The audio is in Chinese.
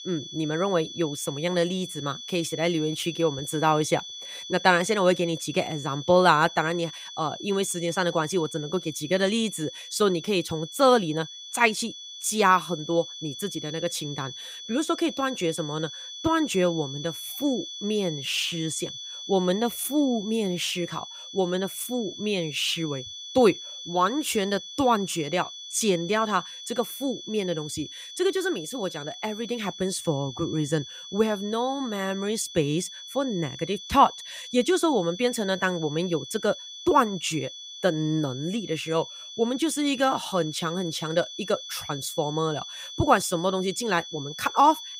嗯，你们认为有什么样的例子吗？可以写在留言区给我们知道一下。那当然，现在我会给你几个 example 啦。当然你，你呃，因为时间上的关系，我只能够给几个的例子，所以你可以从这里呢，再去加很多你自己的那个清单。比如说，可以断绝什么呢？断绝我们的负面思想，我们的负面思考，我们的负面思维，对，完全的断绝掉。剪掉它这个负面的东西，这个就是每次我讲的 everything happens for a good reason。We have no memory space for negative thought。也就是说，我们变成了当我们有这个断绝的能力的时候，我们就是一个很强很强的一个 transformer 了。不管什么东西进来，我们 cut